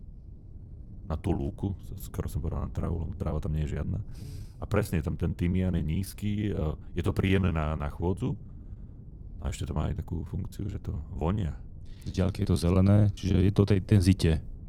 na tú lúku, skoro som povedal na trávu, lebo tráva tam nie je žiadna. A presne tam ten tymián je nízky, je to príjemné na, na chôdzu no a ešte to má aj takú funkciu, že to vonia. Zďalka je to zelené, čiže je to tej intenzite